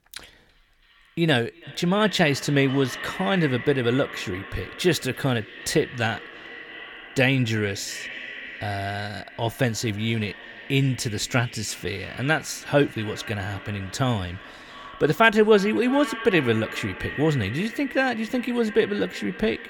you know, Jamar Chase to me was kind of a bit of a luxury pick just to kind of tip that dangerous uh, offensive unit into the stratosphere. And that's hopefully what's going to happen in time. But the fact of it was, he, he was a bit of a luxury pick, wasn't he? Did you think that? Do you think he was a bit of a luxury pick?